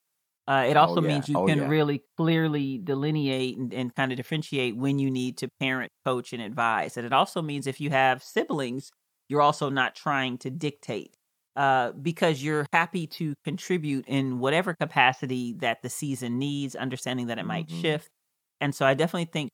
it also oh, yeah. means you oh, can yeah. really clearly delineate and, and kind of differentiate when you need to parent, coach, and advise. And it also means if you have siblings, you're also not trying to dictate uh, because you're happy to contribute in whatever capacity that the season needs, understanding that it mm-hmm. might shift. And so I definitely think